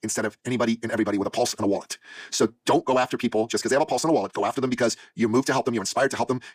instead of anybody and everybody with a pulse and a wallet so don't go after people just because they have a pulse and a wallet. Go after them because you're moved to help them, you're inspired to help them